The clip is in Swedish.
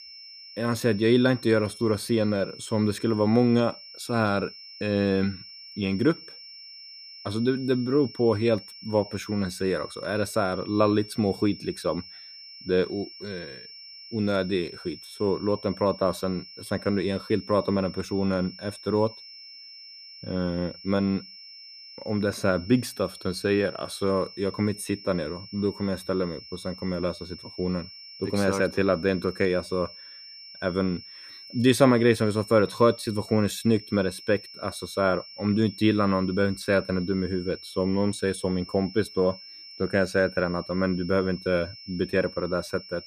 jag att jag gillar inte att göra stora scener, så om det skulle vara många så här. Eh, i en grupp, alltså det, det beror på helt vad personen säger också är det såhär lalligt liksom, är o, eh, onödig skit så låt den prata, och sen, sen kan du enskilt prata med den personen efteråt eh, men om det är såhär big stuff den säger, alltså jag kommer inte sitta ner då då kommer jag ställa mig upp och sen kommer jag lösa situationen då kommer Exakt. jag säga till att det är inte är okej okay, alltså, det är samma grej som vi sa förut, sköt situationen snyggt med respekt. Alltså såhär, om du inte gillar någon, du behöver inte säga att den är dum i huvudet. Så om någon säger så min kompis då, då kan jag säga till den att Men, du behöver inte bete dig på det där sättet.